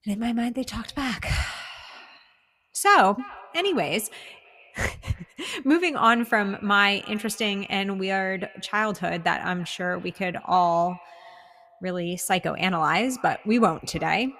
and in my mind they talked back so anyways moving on from my interesting and weird childhood that I'm sure we could all really psychoanalyze but we won't today